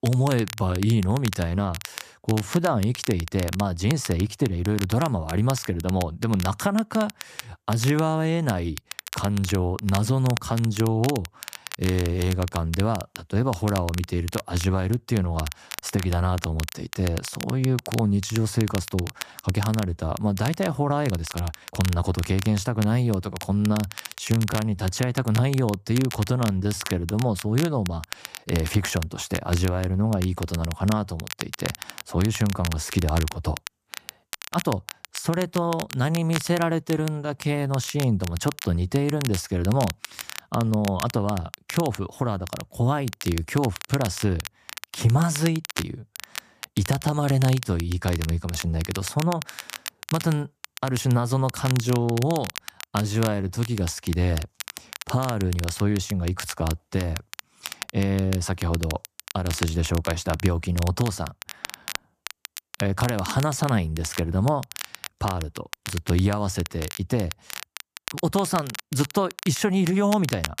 思えばいいのみたいな、普段生きていて、まあ人生生きてるいろいろドラマはありますけれども、でもなかなか味わえない感情、謎の感情をえー、映画館では例えばホラーを見ていると味わえるっていうのが素敵だなと思っていてそういう,こう日常生活とかけ離れたまあ大体ホラー映画ですからこんなこと経験したくないよとかこんな瞬間に立ち会いたくないよっていうことなんですけれどもそういうのを、まあえー、フィクションとして味わえるのがいいことなのかなと思っていてそういう瞬間が好きであることあとそれと何見せられてるんだ系のシーンともちょっと似ているんですけれども。あ,のあとは恐怖ホラーだから怖いっていう恐怖プラス気まずいっていういたたまれないという言い換えでもいいかもしれないけどそのまたある種謎の感情を味わえる時が好きでパールにはそういうシーンがいくつかあって、えー、先ほどあらすじで紹介した病気のお父さん、えー、彼は話さないんですけれどもパールとずっと居合わせていて。お父さんずっと一緒にいるよみたいな